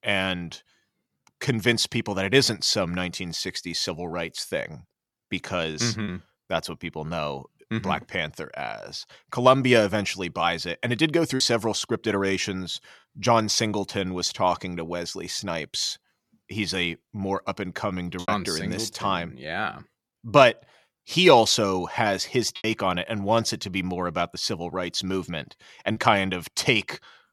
and convince people that it isn't some 1960s civil rights thing, because mm-hmm. that's what people know mm-hmm. Black Panther as. Columbia eventually buys it. And it did go through several script iterations. John Singleton was talking to Wesley Snipes. He's a more up and coming director in this time. Yeah. But he also has his take on it and wants it to be more about the civil rights movement and kind of take